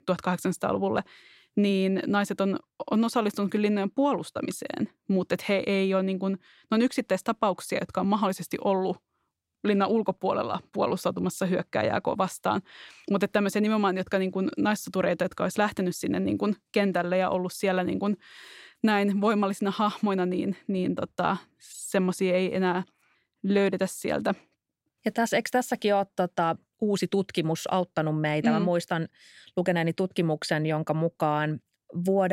1800-luvulle, niin naiset on, on osallistunut kyllä linnojen puolustamiseen, mutta et he ei ole niin kun, ne on yksittäistapauksia, jotka on mahdollisesti ollut linnan ulkopuolella puolustautumassa hyökkääjää vastaan. Mutta et tämmöisiä nimenomaan, jotka niin kun, jotka olisi lähtenyt sinne niin kentälle ja ollut siellä niin näin voimallisina hahmoina, niin, niin tota, semmoisia ei enää löydetä sieltä. Ja tässä, eikö tässäkin ole tota, uusi tutkimus auttanut meitä? Mä muistan lukeneeni tutkimuksen, jonka mukaan